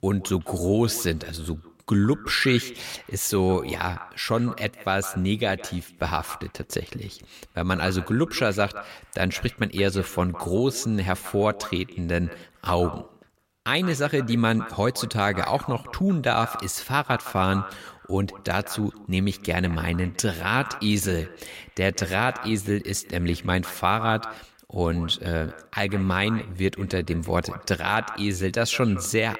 und so groß sind, also so Glubschig ist so, ja, schon etwas negativ behaftet tatsächlich. Wenn man also glubscher sagt, dann spricht man eher so von großen, hervortretenden Augen. Eine Sache, die man heutzutage auch noch tun darf, ist Fahrradfahren. Und dazu nehme ich gerne meinen Drahtesel. Der Drahtesel ist nämlich mein Fahrrad. Und äh, allgemein wird unter dem Wort Drahtesel, das schon sehr